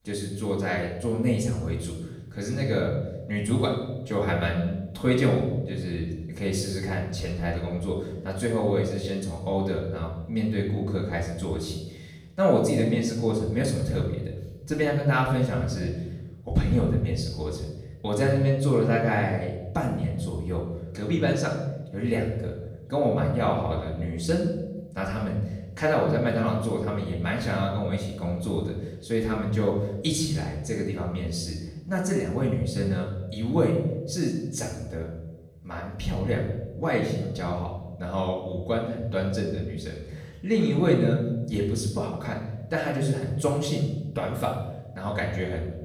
就是坐在做内场为主。可是那个女主管就还蛮推荐我，就是可以试试看前台的工作。那最后我也是先从 o l d e r 然后面对顾客开始做起。那我自己的面试过程没有什么特别的，这边要跟大家分享的是我朋友的面试过程。我在那边做了大概半年左右，隔壁班上有两个跟我蛮要好的女生，然后们看到我在麦当劳做，她们也蛮想要跟我一起工作的，所以她们就一起来这个地方面试。那这两位女生呢，一位是长得蛮漂亮、外形姣好，然后五官很端正的女生；另一位呢，也不是不好看，但她就是很中性、短发，然后感觉很